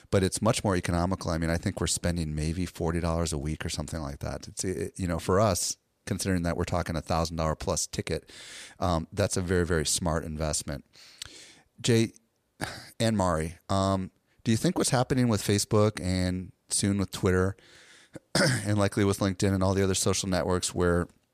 But it's much more economical. I mean, I think we're spending maybe forty dollars a week or something like that. It's you know for us, considering that we're talking a thousand dollar plus ticket, um, that's a very very smart investment. Jay and Mari, um, do you think what's happening with Facebook and soon with Twitter? and likely with linkedin and all the other social networks where